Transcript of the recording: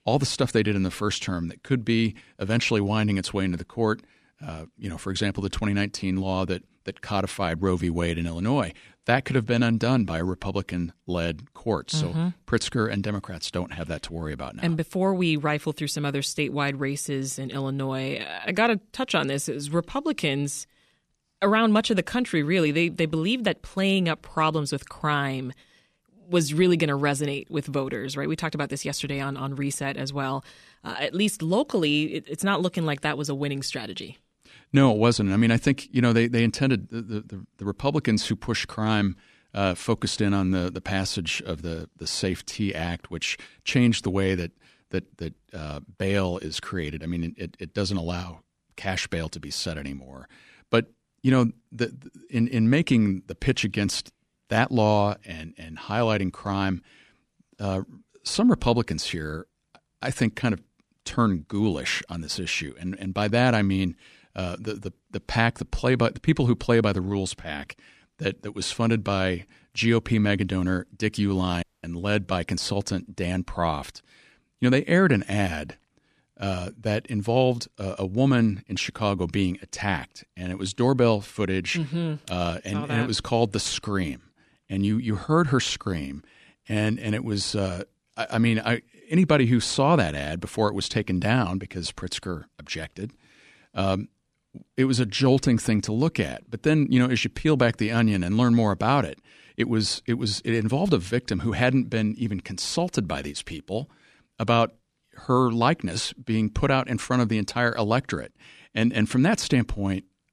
all the stuff they did in the first term that could be eventually winding its way into the court, uh, you know for example, the two thousand and nineteen law that that codified roe v Wade in Illinois. that could have been undone by a republican led court, so uh-huh. Pritzker and Democrats don't have that to worry about now and before we rifle through some other statewide races in illinois, i got to touch on this is Republicans. Around much of the country really they they believed that playing up problems with crime was really going to resonate with voters. right We talked about this yesterday on, on reset as well uh, at least locally it, it's not looking like that was a winning strategy no, it wasn't. I mean, I think you know they, they intended the, the the Republicans who pushed crime uh, focused in on the, the passage of the the safety act, which changed the way that that that uh, bail is created i mean it it doesn't allow cash bail to be set anymore. You know, the, in, in making the pitch against that law and, and highlighting crime, uh, some Republicans here, I think, kind of turn ghoulish on this issue. And, and by that, I mean uh, the, the, the pack, the, play by, the people who play by the rules pack that, that was funded by GOP mega donor Dick Uline and led by consultant Dan Proft. You know, they aired an ad. Uh, that involved a, a woman in Chicago being attacked, and it was doorbell footage mm-hmm. uh, and, and it was called the scream and you you heard her scream and and it was uh, I, I mean I anybody who saw that ad before it was taken down because Pritzker objected um, it was a jolting thing to look at, but then you know as you peel back the onion and learn more about it it was it was it involved a victim who hadn 't been even consulted by these people about her likeness being put out in front of the entire electorate, and and from that standpoint,